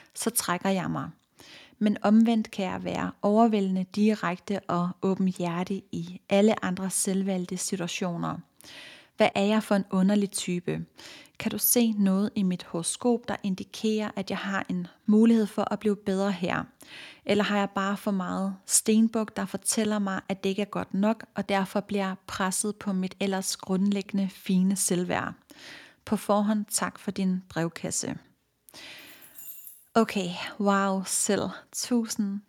så trækker jeg mig. Men omvendt kan jeg være overvældende direkte og åbenhjertig i alle andre selvvalgte situationer. Hvad er jeg for en underlig type? Kan du se noget i mit horoskop, der indikerer, at jeg har en mulighed for at blive bedre her? Eller har jeg bare for meget stenbog, der fortæller mig, at det ikke er godt nok, og derfor bliver jeg presset på mit ellers grundlæggende fine selvværd? På forhånd, tak for din brevkasse. Okay, wow selv. Tusind,